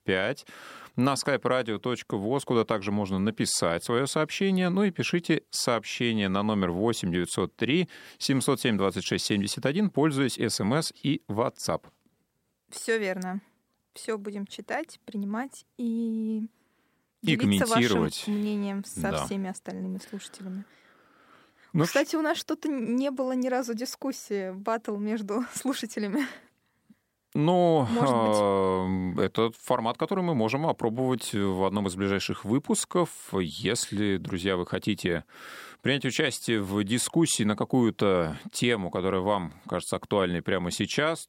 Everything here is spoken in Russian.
на skype куда также можно написать свое сообщение. Ну и пишите сообщение на номер 8 903 707 26 71, пользуясь смс и ватсап. Все верно. Все будем читать, принимать и Делиться и комментировать. вашим мнением со да. всеми остальными слушателями. Ну, Кстати, ш... у нас что-то не было ни разу дискуссии, баттл между слушателями. Ну, э, это формат, который мы можем опробовать в одном из ближайших выпусков. Если, друзья, вы хотите принять участие в дискуссии на какую-то тему, которая вам кажется актуальной прямо сейчас,